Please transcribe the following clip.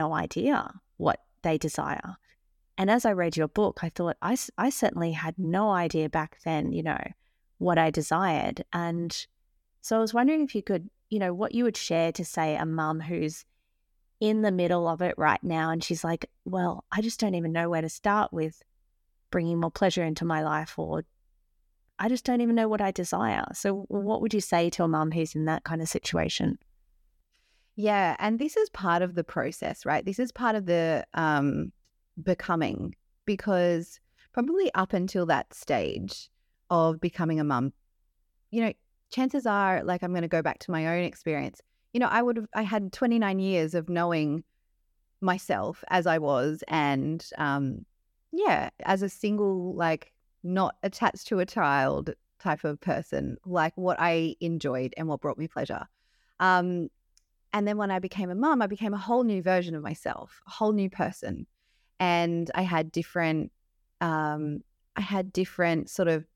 idea what they desire. And as I read your book, I thought I, I certainly had no idea back then, you know, what I desired. And so I was wondering if you could, you know, what you would share to say a mom who's. In the middle of it right now. And she's like, well, I just don't even know where to start with bringing more pleasure into my life, or I just don't even know what I desire. So, what would you say to a mom who's in that kind of situation? Yeah. And this is part of the process, right? This is part of the um, becoming, because probably up until that stage of becoming a mom, you know, chances are, like, I'm going to go back to my own experience you know i would have i had 29 years of knowing myself as i was and um yeah as a single like not attached to a child type of person like what i enjoyed and what brought me pleasure um and then when i became a mom, i became a whole new version of myself a whole new person and i had different um i had different sort of